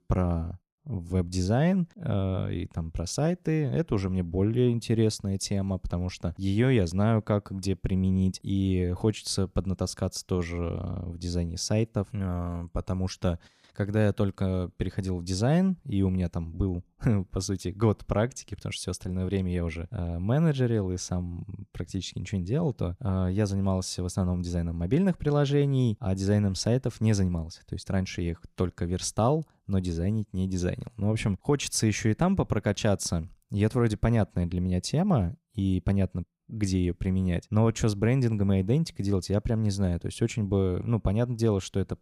про Веб-дизайн и там про сайты, это уже мне более интересная тема, потому что ее я знаю, как где применить. И хочется поднатаскаться тоже в дизайне сайтов, потому что когда я только переходил в дизайн, и у меня там был по сути, год практики, потому что все остальное время я уже э, менеджерил и сам практически ничего не делал, то э, я занимался в основном дизайном мобильных приложений, а дизайном сайтов не занимался. То есть раньше я их только верстал, но дизайнить не дизайнил. Ну, в общем, хочется еще и там попрокачаться. И это вроде понятная для меня тема, и понятно где ее применять. Но вот что с брендингом и идентикой делать, я прям не знаю. То есть очень бы, ну понятное дело, что это